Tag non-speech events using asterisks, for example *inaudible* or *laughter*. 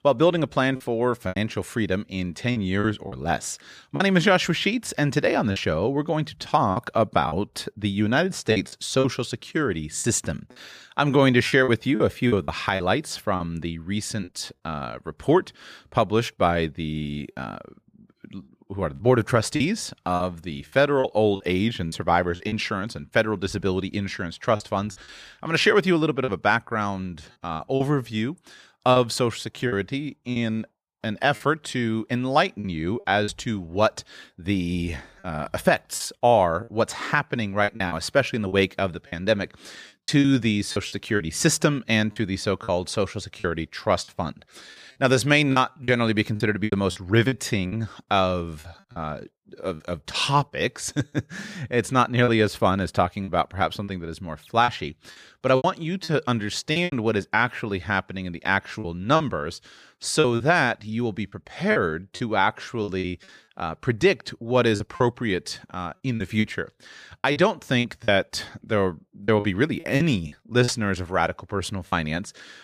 building a plan for financial freedom in 10 years or less. My name is Joshua Sheets, and today on the show, we're going to talk about the United States Social Security system. I'm going to share with you a few of the highlights from the recent uh, report published by the uh, who are the Board of Trustees of the Federal Old Age and Survivors Insurance and Federal Disability Insurance Trust Funds? I'm going to share with you a little bit of a background uh, overview of Social Security in. An effort to enlighten you as to what the uh, effects are, what's happening right now, especially in the wake of the pandemic, to the social security system and to the so called social security trust fund. Now, this may not generally be considered to be the most riveting of, uh, of, of topics, *laughs* it's not nearly as fun as talking about perhaps something that is more flashy. But I want you to understand what is actually happening in the actual numbers so that you will be prepared to actually uh, predict what is appropriate uh, in the future. I don't think that there, there will be really any listeners of Radical Personal Finance